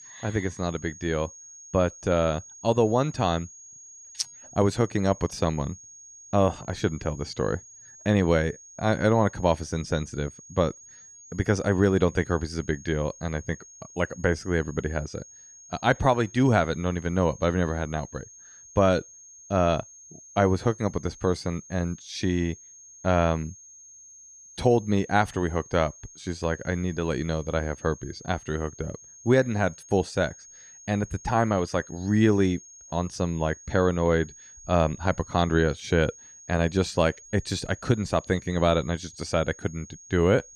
I think it's not a big deal. But uh, although one time I was hooking up with someone, oh, I shouldn't tell this story. Anyway, I, I don't want to come off as insensitive, but because I really don't think herpes is a big deal, and I think like basically everybody has it. I probably do have it and don't even know it. But I've never had an outbreak. But. Uh, I was hooking up with this person and she um told me after we hooked up. She's like, "I need to let you know that I have herpes after we hooked up." We hadn't had full sex, and at the time I was like really on some like paranoid um hypochondria shit, and I just like it just I couldn't stop thinking about it and I just decided I couldn't do it,